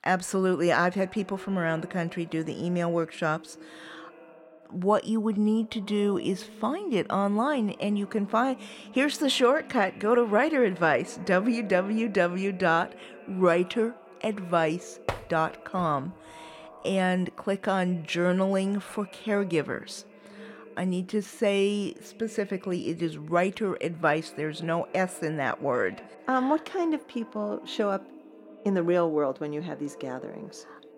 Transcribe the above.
absolutely i've had people from around the country do the email workshops what you would need to do is find it online and you can find here's the shortcut go to writer advice www.writeradvice.com and click on journaling for caregivers I need to say specifically it is writer advice. There's no S in that word. Um, what kind of people show up in the real world when you have these gatherings?